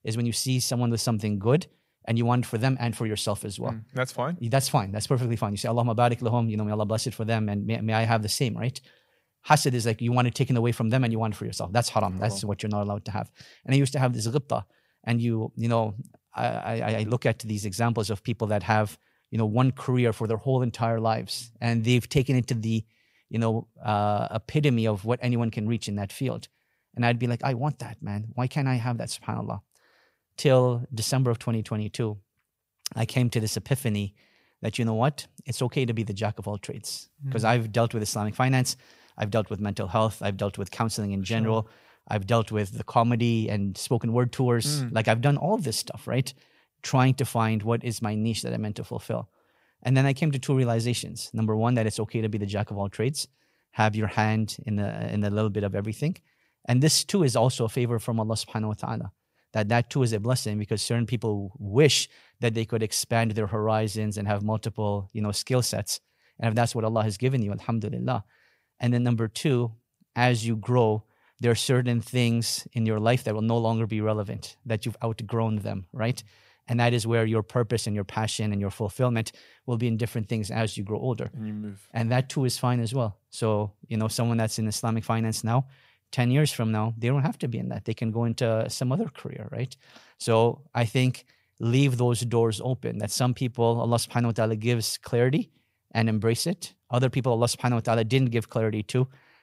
is when you see someone with something good, and you want it for them and for yourself as well. Mm, that's fine. Yeah, that's fine. That's perfectly fine. You say Allahumma barik lahum, you know, may Allah bless it for them, and may, may I have the same, right? Hasid is like you want it taken away from them, and you want it for yourself. That's haram. Mm-hmm. That's what you're not allowed to have. And I used to have this ribta, and you, you know. I I look at these examples of people that have you know one career for their whole entire lives, and they've taken it to the you know uh, epitome of what anyone can reach in that field. And I'd be like, I want that man. Why can't I have that, Subhanallah? Till December of 2022, I came to this epiphany that you know what? It's okay to be the jack of all trades because mm-hmm. I've dealt with Islamic finance, I've dealt with mental health, I've dealt with counseling in general. Sure. I've dealt with the comedy and spoken word tours. Mm. Like I've done all this stuff, right? Trying to find what is my niche that i meant to fulfill. And then I came to two realizations. Number one, that it's okay to be the jack of all trades, have your hand in a the, in the little bit of everything. And this too is also a favor from Allah subhanahu wa ta'ala. That, that too is a blessing because certain people wish that they could expand their horizons and have multiple you know, skill sets. And if that's what Allah has given you, alhamdulillah. And then number two, as you grow, there are certain things in your life that will no longer be relevant, that you've outgrown them, right? And that is where your purpose and your passion and your fulfillment will be in different things as you grow older. And, you move. and that too is fine as well. So, you know, someone that's in Islamic finance now, 10 years from now, they don't have to be in that. They can go into some other career, right? So I think leave those doors open that some people Allah subhanahu wa ta'ala gives clarity and embrace it. Other people Allah subhanahu wa ta'ala didn't give clarity to.